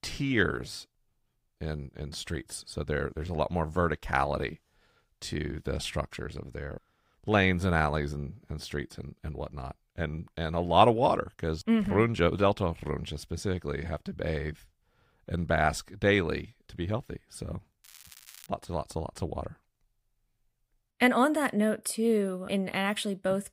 tiers in, in streets so there, there's a lot more verticality to the structures of their lanes and alleys and, and streets and, and whatnot and, and a lot of water because mm-hmm. delta of specifically have to bathe and bask daily to be healthy so lots and lots and lots of water and on that note, too, in actually both